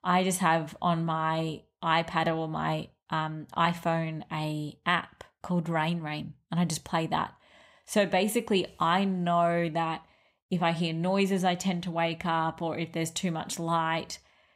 i just have on my ipad or my um, iphone a app called rain rain and i just play that so basically i know that if i hear noises i tend to wake up or if there's too much light